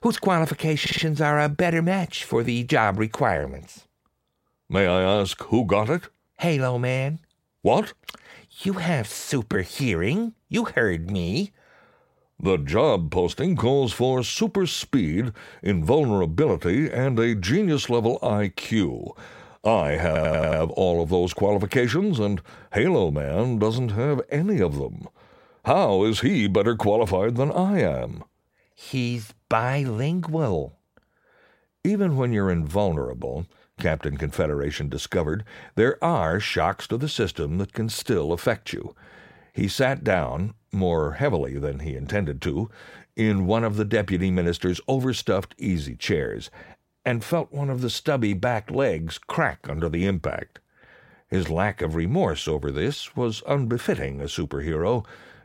whose qualifications are a better match for the job requirements. May I ask who got it? Halo Man. What? You have super hearing. You heard me. The job posting calls for super speed, invulnerability, and a genius level IQ. I have all of those qualifications, and Halo Man doesn't have any of them. How is he better qualified than I am? He's bilingual. Even when you're invulnerable, Captain Confederation discovered, there are shocks to the system that can still affect you. He sat down, more heavily than he intended to, in one of the Deputy Minister's overstuffed easy chairs, and felt one of the stubby back legs crack under the impact. His lack of remorse over this was unbefitting a superhero.